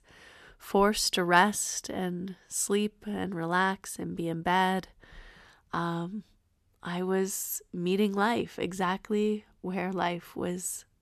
Forced to rest and sleep and relax and be in bed, um, I was meeting life exactly where life was